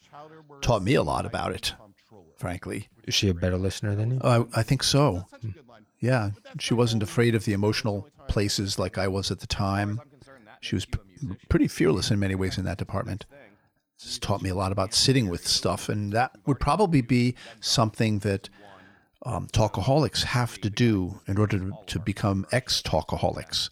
taught me a lot about it, frankly. Is she a better listener than you? I, I think so. Hmm. Yeah. She wasn't afraid of the emotional places like I was at the time. She was p- pretty fearless in many ways in that department. She's taught me a lot about sitting with stuff. And that would probably be something that. Um, talkaholics have to do in order to, to become ex talkaholics